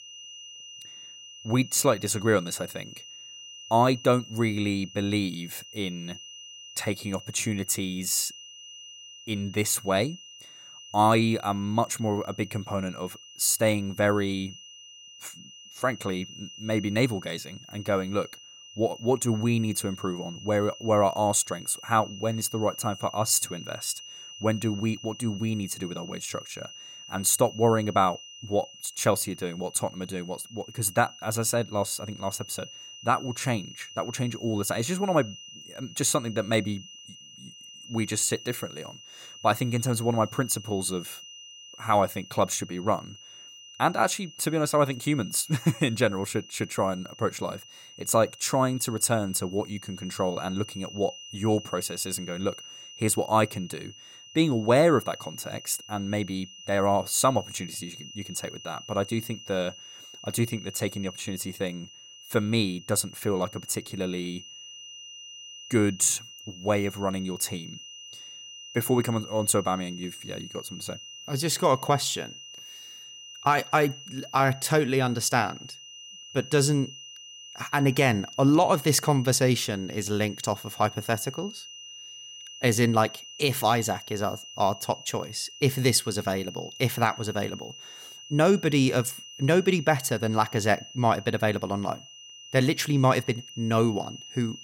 we'd slightly disagree on this. I think I don't really believe in taking opportunities in this way. I am much more a big component of staying very f- frankly maybe navel gazing and going look what what do we need to improve on where where are our strengths how when is the right time for us to invest when do we what do we need to do with our wage structure and stop worrying about what chelsea are doing what Tottenham are doing what because what, that as I said last I think last episode that will change that will change all the time it's just one of my just something that maybe we just sit differently on but I think in terms of one of my principles of how I think clubs should be run. And actually to be honest, how I think humans in general should should try and approach life. It's like trying to return to what you can control and looking at what your process is and going, look, here's what I can do. Being aware of that context, and maybe there are some opportunities you can, you can take with that, but I do think the I do think the taking the opportunity thing for me doesn't feel like a particularly good way of running your team. Before we come onto to obamian you yeah, you've got something to say. I just got a question. I, I I totally understand. But doesn't and again, a lot of this conversation is linked off of hypotheticals. As in like if Isaac is our, our top choice, if this was available, if that was available. Nobody of nobody better than Lacazette might have been available on loan. There literally might have been no one who